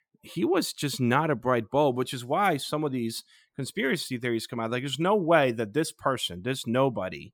he was just not a bright bulb, which is why some of these conspiracy theories come out. Like there's no way that this person, this nobody,